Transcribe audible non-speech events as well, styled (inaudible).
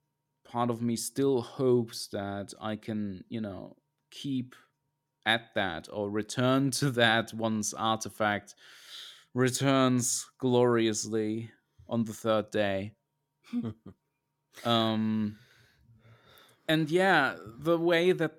part of me still hopes that i can you know keep at that or return to that once artifact returns gloriously on the third day (laughs) um and yeah the way that